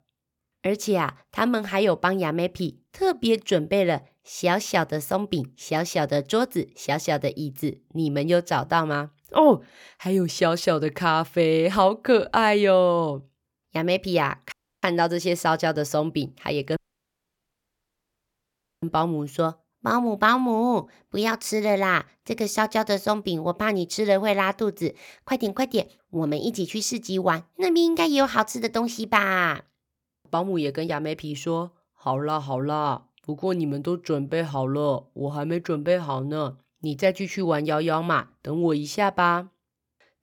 ，而且啊，他们还有帮亚美皮特别准备了小小的松饼、小小的桌子、小小的椅子。你们有找到吗？哦，还有小小的咖啡，好可爱哟、哦！亚梅皮呀、啊，看到这些烧焦的松饼，他也跟保姆说保姆：“保姆，保姆，不要吃了啦！这个烧焦的松饼，我怕你吃了会拉肚子。快点，快点，我们一起去市集玩，那边应该也有好吃的东西吧？”保姆也跟亚梅皮说：“好啦，好啦，不过你们都准备好了，我还没准备好呢。你再继续玩摇摇马，等我一下吧。”